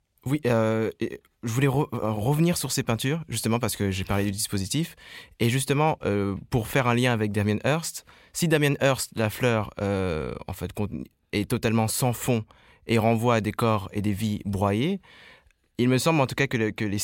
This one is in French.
Oui, euh, et je voulais re- revenir sur ces peintures, justement parce que j'ai parlé du dispositif, et justement euh, pour faire un lien avec Damien Hearst, si Damien Hearst, la fleur, euh, en fait... Compte est totalement sans fond et renvoie à des corps et des vies broyées, il me semble en tout cas que, le, que les